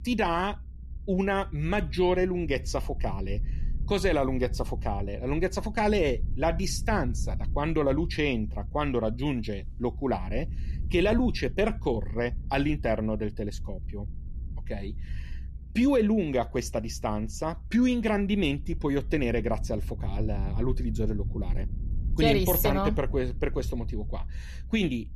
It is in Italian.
ti dà una maggiore lunghezza focale. Cos'è la lunghezza focale? La lunghezza focale è la distanza da quando la luce entra, quando raggiunge l'oculare, che la luce percorre all'interno del telescopio. Ok? Più è lunga questa distanza, più ingrandimenti puoi ottenere grazie al foca- all'utilizzo dell'oculare. Quindi è importante per, que- per questo motivo qua. Quindi,